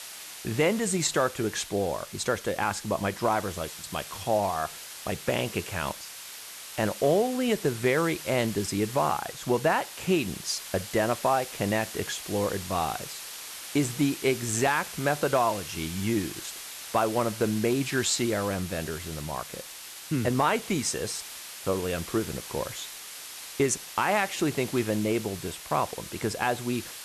then does he start to explore he starts to ask about my driver's license my car my bank accounts and only at the very end does he advise well that cadence identify connect explore advise is the exact methodology used by one of the major crm vendors in the market hmm. and my thesis totally unproven of course is i actually think we've enabled this problem because as we